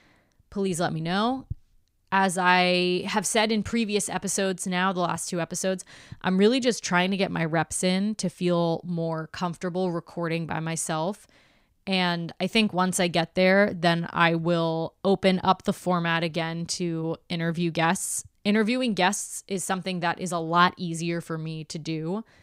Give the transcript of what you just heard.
please let me know. As I have said in previous episodes now the last two episodes I'm really just trying to get my reps in to feel more comfortable recording by myself and I think once I get there then I will open up the format again to interview guests. Interviewing guests is something that is a lot easier for me to do,